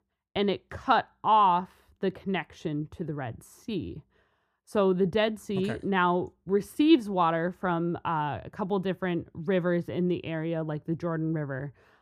and it cut off the connection to the Red Sea. So the Dead Sea okay. now receives water from uh, a couple different rivers in the area, like the Jordan River,